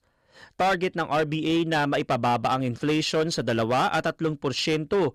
Target ng RBA na maipababa ang inflation sa 2 at